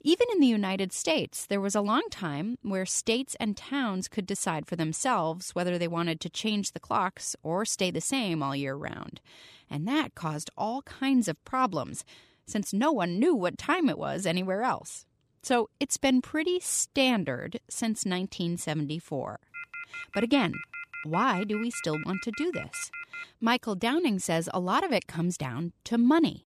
Even in the United States, there was a long time where states and towns could decide for themselves whether they wanted to change the clocks or stay the same all year round. And that caused all kinds of problems since no one knew what time it was anywhere else. So it's been pretty standard since 1974. But again, why do we still want to do this? Michael Downing says a lot of it comes down to money.